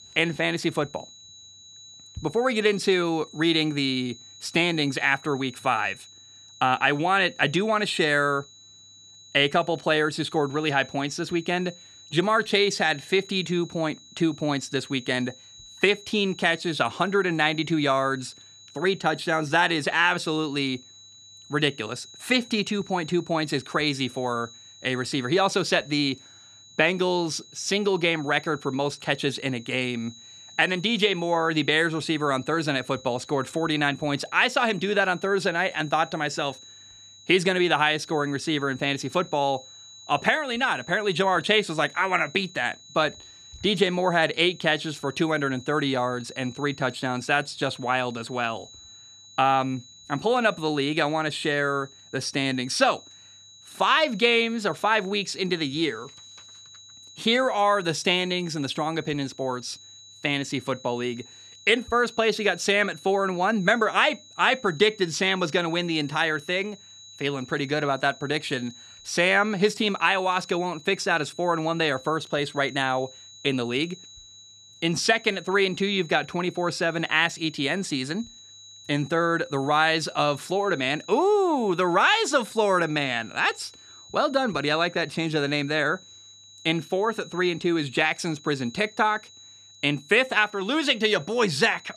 in fantasy football. Before we get into reading the standings after Week Five, uh, I wanted—I do want to share a couple players who scored really high points this weekend. Jamar Chase had fifty-two point two points this weekend. Fifteen catches, one hundred and ninety-two yards, three touchdowns. That is absolutely ridiculous. Fifty-two point two points is crazy for a receiver. He also set the Bengals' single game record for most catches in a game. And then DJ Moore, the Bears receiver on Thursday night football, scored 49 points. I saw him do that on Thursday night and thought to myself, he's going to be the highest scoring receiver in fantasy football. Apparently not. Apparently Jamar Chase was like, I want to beat that. But DJ Moore had eight catches for 230 yards and three touchdowns. That's just wild as well. Um, I'm pulling up the league. I want to share the standings. So, five games or five weeks into the year. Here are the standings in the strong opinion sports fantasy football league. In first place, you got Sam at four and one. Remember, I, I predicted Sam was going to win the entire thing. Feeling pretty good about that prediction. Sam, his team, Ayahuasca, won't fix that as four and one. They are first place right now in the league. In second at three and two, you've got 24 seven ass ETN season. In third, the rise of Florida man. Ooh, the rise of Florida man. That's well done, buddy. I like that change of the name there. In fourth at three and two is Jackson's Prison TikTok. In fifth, after losing to your boy Zach.